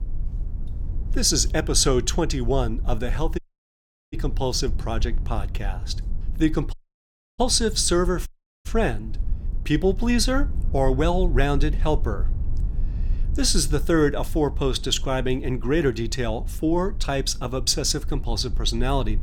This is episode 21 of the Healthy Compulsive Project podcast. The Compulsive Server Friend, People Pleaser, or Well Rounded Helper? This is the third of four posts describing in greater detail four types of obsessive compulsive personality.